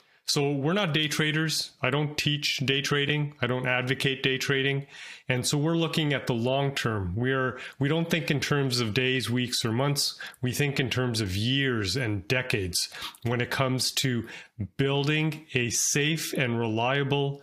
So we're not day traders. I don't teach day trading, I don't advocate day trading. And so we're looking at the long term. We are we don't think in terms of days, weeks or months. We think in terms of years and decades when it comes to Building a safe and reliable